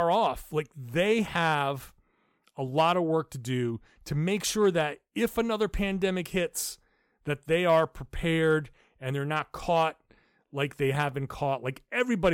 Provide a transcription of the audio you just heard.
off. Like they have a lot of work to do to make sure that if another pandemic hits, that they are prepared and they're not caught like they have been caught. Like